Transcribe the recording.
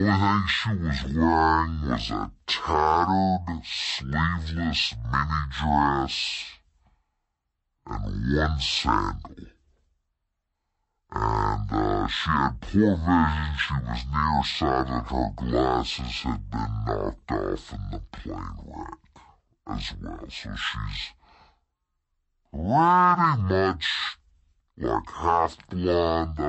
thing she was wearing was a tattered, sleeveless mini dress and one sandal. And uh, she had poor vision. She was nearsighted. Her glasses had been knocked off in the plane wreck as well. So she's. Pretty much like half blind,